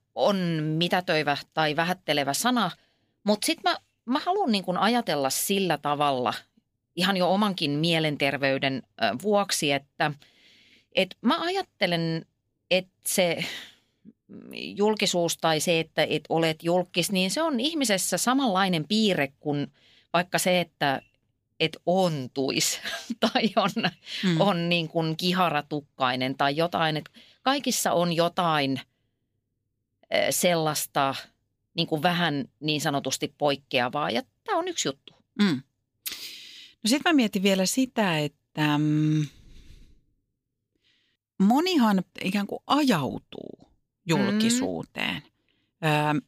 on mitätöivä tai vähättelevä sana, mutta sitten mä, mä haluan niin ajatella sillä tavalla ihan jo omankin mielenterveyden vuoksi, että et mä ajattelen, että se julkisuus tai se, että et ole julkis, niin se on ihmisessä samanlainen piirre kuin vaikka se, että et ontuis tai on, mm. on niin kuin kiharatukkainen tai jotain. Kaikissa on jotain sellaista niin kuin vähän niin sanotusti poikkeavaa ja tämä on yksi juttu. Mm. No sitten mä mietin vielä sitä, että mm, monihan ikään kuin ajautuu julkisuuteen.